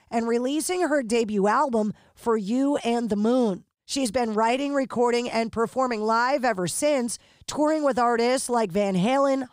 and releasing her debut album, For You and the Moon. She's been writing, recording, and performing live ever since, touring with artists like Van Halen,